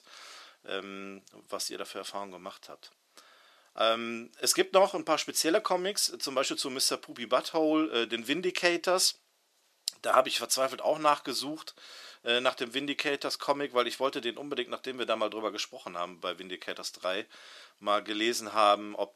was ihr dafür Erfahrung Erfahrungen gemacht habt. Ähm, es gibt noch ein paar spezielle Comics, zum Beispiel zu Mr. Poopy Butthole, äh, den Vindicators. Da habe ich verzweifelt auch nachgesucht äh, nach dem Vindicators Comic, weil ich wollte den unbedingt, nachdem wir da mal drüber gesprochen haben bei Vindicators 3, mal gelesen haben, ob